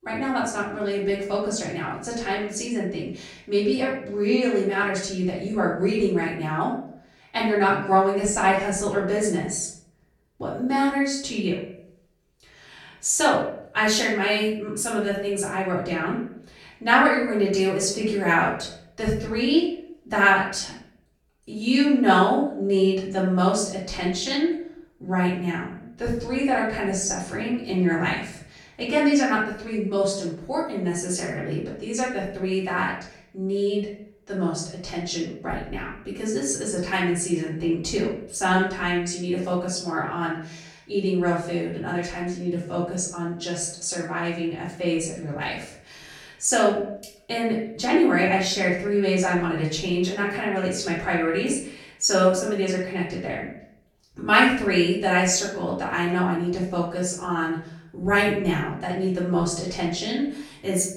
right now that's not really a big focus right now. It's a time and season thing. Maybe it really matters to you that you are reading right now and you're not growing a side hustle or business what matters to you. So, I shared my some of the things I wrote down. Now what you're going to do is figure out the 3 that you know need the most attention right now. The 3 that are kind of suffering in your life. Again, these are not the 3 most important necessarily, but these are the 3 that need the most attention right now because this is a time and season thing, too. Sometimes you need to focus more on eating real food, and other times you need to focus on just surviving a phase of your life. So, in January, I shared three ways I wanted to change, and that kind of relates to my priorities. So, some of these are connected there. My three that I circled that I know I need to focus on right now that need the most attention is